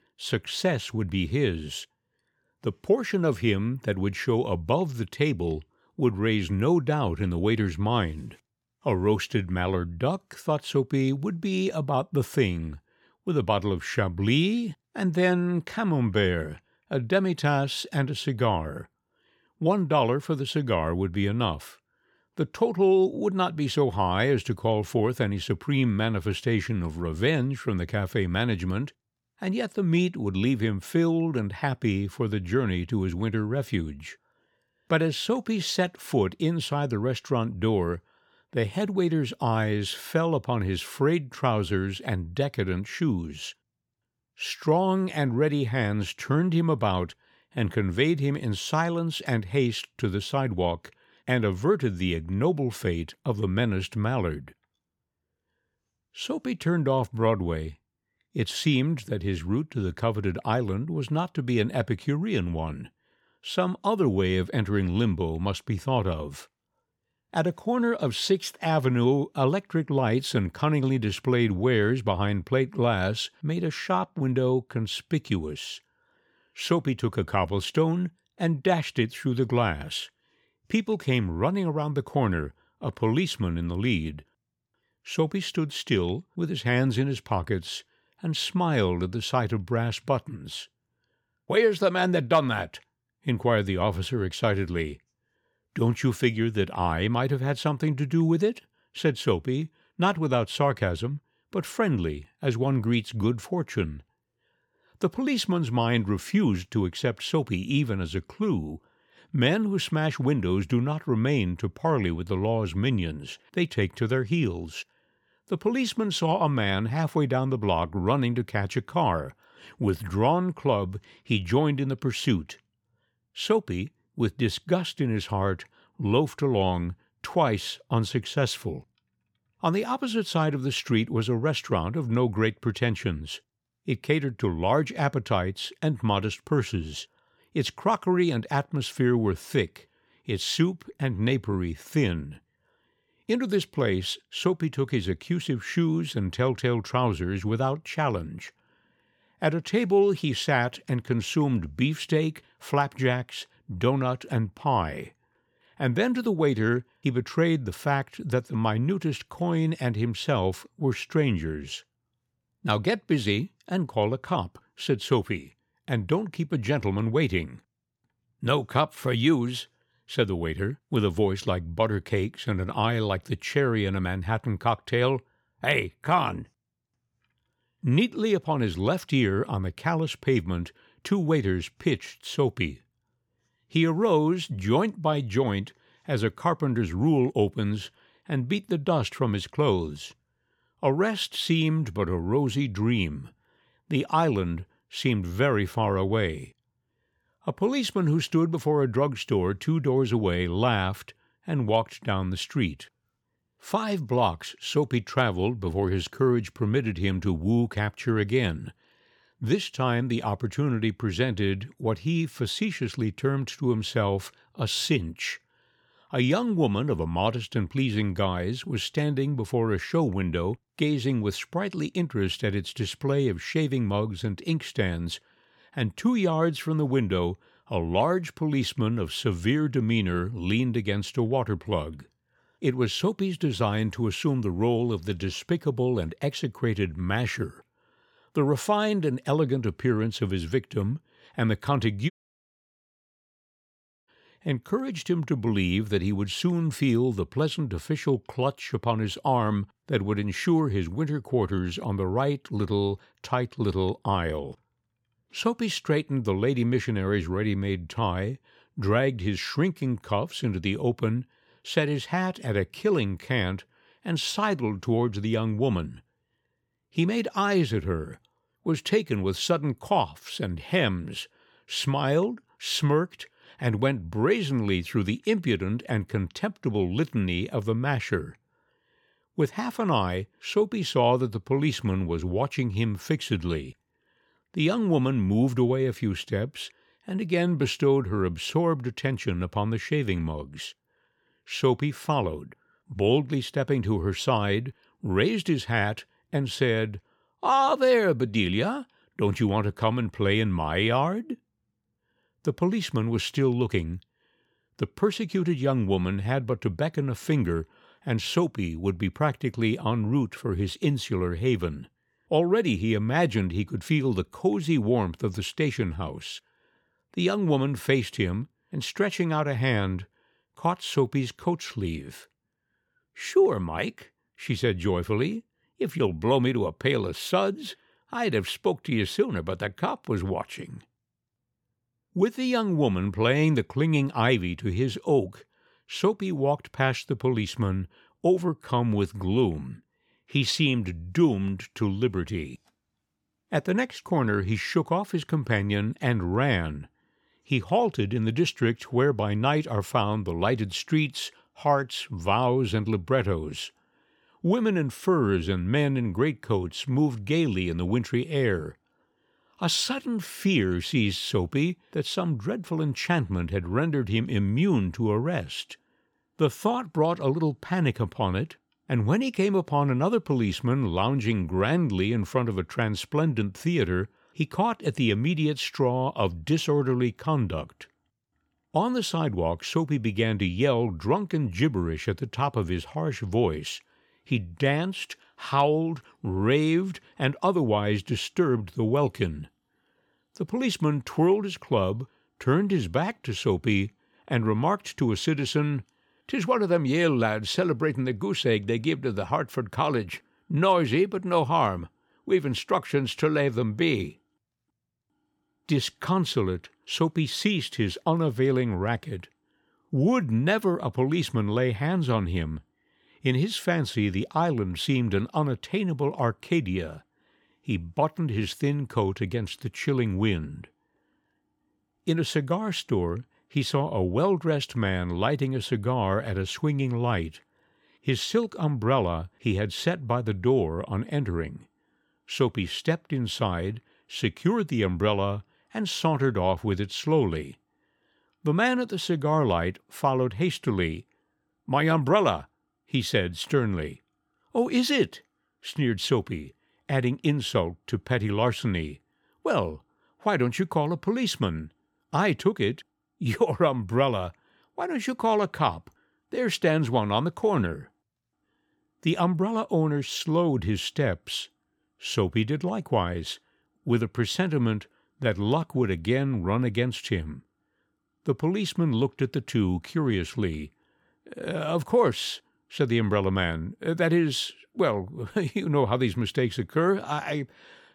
success would be his. The portion of him that would show above the table would raise no doubt in the waiter's mind. A roasted mallard duck, thought Soapy, would be about the thing, with a bottle of Chablis, and then camembert, a demi and a cigar. One dollar for the cigar would be enough. The total would not be so high as to call forth any supreme manifestation of revenge from the cafe management, and yet the meat would leave him filled and happy for the journey to his winter refuge. But as Soapy set foot inside the restaurant door, the head waiter's eyes fell upon his frayed trousers and decadent shoes. Strong and ready hands turned him about. And conveyed him in silence and haste to the sidewalk, and averted the ignoble fate of the menaced Mallard. Soapy turned off Broadway. It seemed that his route to the coveted island was not to be an Epicurean one. Some other way of entering limbo must be thought of. At a corner of Sixth Avenue, electric lights and cunningly displayed wares behind plate glass made a shop window conspicuous soapy took a cobblestone and dashed it through the glass people came running around the corner a policeman in the lead soapy stood still with his hands in his pockets and smiled at the sight of brass buttons. where's the man that done that inquired the officer excitedly don't you figure that i might have had something to do with it said soapy not without sarcasm but friendly as one greets good fortune. The policeman's mind refused to accept Soapy even as a clue. Men who smash windows do not remain to parley with the law's minions; they take to their heels. The policeman saw a man halfway down the block running to catch a car. With drawn club, he joined in the pursuit. Soapy, with disgust in his heart, loafed along, twice unsuccessful. On the opposite side of the street was a restaurant of no great pretensions. It catered to large appetites and modest purses. Its crockery and atmosphere were thick, its soup and napery thin. Into this place Soapy took his accusive shoes and telltale trousers without challenge. At a table he sat and consumed beefsteak, flapjacks, doughnut, and pie. And then to the waiter he betrayed the fact that the minutest coin and himself were strangers. "Now get busy and call a cop," said Sophie, "and don't keep a gentleman waiting." "No cup for youse," said the waiter, with a voice like butter cakes and an eye like the cherry in a Manhattan cocktail. "Hey, con!" Neatly upon his left ear on the callous pavement two waiters pitched Soapy. He arose, joint by joint, as a carpenter's rule opens, and beat the dust from his clothes. Arrest seemed but a rosy dream. The island seemed very far away. A policeman who stood before a drugstore two doors away laughed and walked down the street. Five blocks Soapy traveled before his courage permitted him to woo capture again. This time the opportunity presented what he facetiously termed to himself a cinch. A young woman of a modest and pleasing guise was standing before a show window, gazing with sprightly interest at its display of shaving mugs and inkstands, and two yards from the window a large policeman of severe demeanor leaned against a water plug. It was Soapy's design to assume the role of the despicable and execrated masher. The refined and elegant appearance of his victim, and the contiguity encouraged him to believe that he would soon feel the pleasant official clutch upon his arm that would insure his winter quarters on the right little tight little aisle. soapy straightened the lady missionary's ready made tie dragged his shrinking cuffs into the open set his hat at a killing cant and sidled towards the young woman he made eyes at her was taken with sudden coughs and hems smiled smirked. And went brazenly through the impudent and contemptible litany of the masher. With half an eye Soapy saw that the policeman was watching him fixedly. The young woman moved away a few steps and again bestowed her absorbed attention upon the shaving mugs. Soapy followed, boldly stepping to her side raised his hat and said, Ah there, Bedelia, don't you want to come and play in my yard? The policeman was still looking. The persecuted young woman had but to beckon a finger, and Soapy would be practically en route for his insular haven. Already he imagined he could feel the cozy warmth of the station house. The young woman faced him, and stretching out a hand, caught Soapy's coat sleeve. Sure, Mike, she said joyfully, if you'll blow me to a pail of suds, I'd have spoke to you sooner, but the cop was watching. With the young woman playing the clinging ivy to his oak, Soapy walked past the policeman, overcome with gloom; he seemed doomed to liberty. At the next corner he shook off his companion and ran. He halted in the district where by night are found the lighted streets, hearts, vows, and librettos. Women in furs and men in greatcoats moved gaily in the wintry air. A sudden fear seized Soapy that some dreadful enchantment had rendered him immune to arrest. The thought brought a little panic upon it, and when he came upon another policeman lounging grandly in front of a transplendent theater, he caught at the immediate straw of disorderly conduct. On the sidewalk Soapy began to yell drunken gibberish at the top of his harsh voice. He danced, howled, raved, and otherwise disturbed the Welkin. The policeman twirled his club, turned his back to Soapy, and remarked to a citizen, "Tis one of them Yale lads celebrating the goose egg they give to the Hartford College. Noisy, but no harm. We've instructions to lay them be." Disconsolate, Soapy ceased his unavailing racket. Would never a policeman lay hands on him? In his fancy, the island seemed an unattainable Arcadia. He buttoned his thin coat against the chilling wind. In a cigar store, he saw a well dressed man lighting a cigar at a swinging light. His silk umbrella he had set by the door on entering. Soapy stepped inside, secured the umbrella, and sauntered off with it slowly. The man at the cigar light followed hastily. My umbrella, he said sternly. Oh, is it? sneered Soapy. Adding insult to petty larceny. Well, why don't you call a policeman? I took it. Your umbrella. Why don't you call a cop? There stands one on the corner. The umbrella owner slowed his steps. Soapy did likewise, with a presentiment that luck would again run against him. The policeman looked at the two curiously. Uh, of course. Said the umbrella man, "That is well. You know how these mistakes occur. I,